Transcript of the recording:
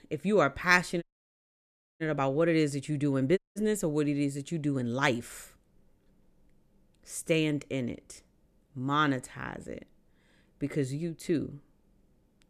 if you are passionate about what it is that you do in business or what it is that you do in life stand in it Monetize it because you too